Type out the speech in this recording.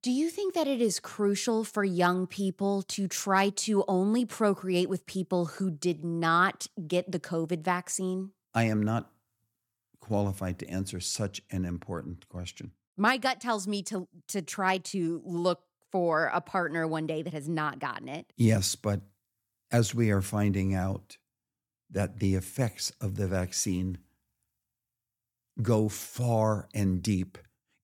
Do you think that it is crucial for young people to try to only procreate with people who did not get the COVID vaccine? I am not qualified to answer such an important question. My gut tells me to to try to look for a partner one day that has not gotten it. Yes, but as we are finding out that the effects of the vaccine go far and deep